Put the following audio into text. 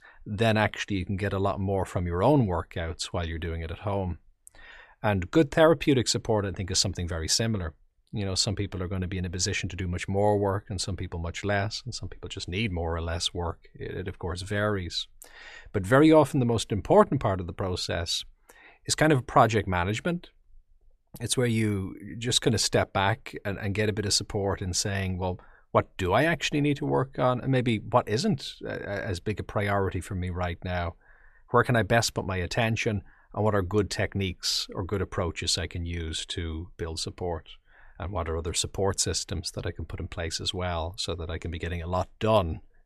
then actually you can get a lot more from your own workouts while you're doing it at home. And good therapeutic support, I think, is something very similar you know some people are going to be in a position to do much more work and some people much less and some people just need more or less work it, it of course varies but very often the most important part of the process is kind of project management it's where you just kind of step back and and get a bit of support in saying well what do i actually need to work on and maybe what isn't a, a, as big a priority for me right now where can i best put my attention and what are good techniques or good approaches i can use to build support and what are other support systems that i can put in place as well so that i can be getting a lot done